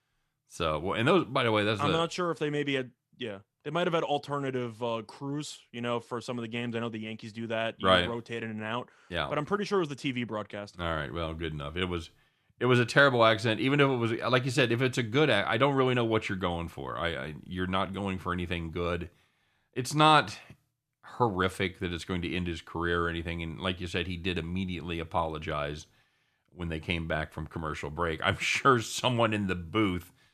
So and those by the way, that's I'm the, not sure if they maybe a yeah they might have had alternative uh, crews you know for some of the games i know the yankees do that you right. know, rotate in and out yeah but i'm pretty sure it was the tv broadcast all right well good enough it was it was a terrible accent even if it was like you said if it's a good i don't really know what you're going for I, I you're not going for anything good it's not horrific that it's going to end his career or anything and like you said he did immediately apologize when they came back from commercial break i'm sure someone in the booth